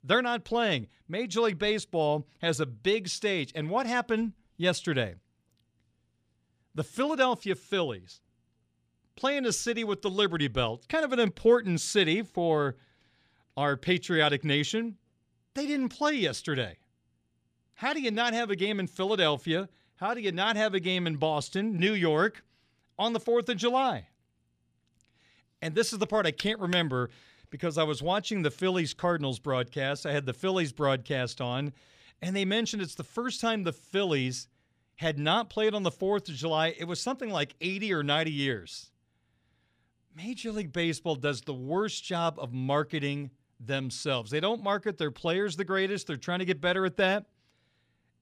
they're not playing. Major League Baseball has a big stage. And what happened yesterday? The Philadelphia Phillies play in a city with the Liberty Belt, kind of an important city for our patriotic nation. They didn't play yesterday. How do you not have a game in Philadelphia? How do you not have a game in Boston, New York, on the 4th of July? And this is the part I can't remember because I was watching the Phillies Cardinals broadcast. I had the Phillies broadcast on, and they mentioned it's the first time the Phillies had not played on the 4th of July. It was something like 80 or 90 years. Major League Baseball does the worst job of marketing themselves. They don't market their players the greatest, they're trying to get better at that.